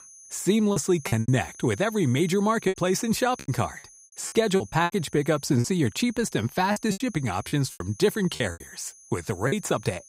seamlessly connect with every major marketplace and shopping cart. Schedule package pickups and see your cheapest and fastest shipping options from different carriers. With rates up to